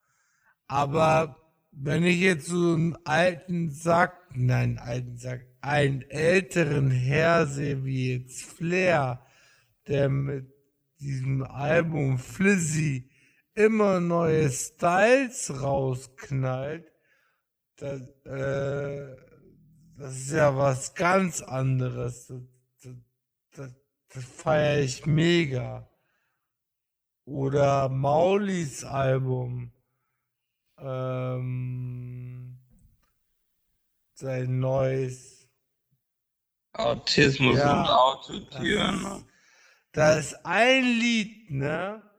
Aber wenn ich jetzt so einen alten Sack, nein, einen, alten Sack, einen älteren Herr sehe, wie jetzt Flair, der mit diesem Album Flizzy immer neue Styles rausknallt, das, äh, das ist ja was ganz anderes. Das, das, das, das feiere ich mega. Oder Maulis Album, ähm, sein neues. Autismus ja, und Autotür, ne? Da ist, ist ein Lied, ne?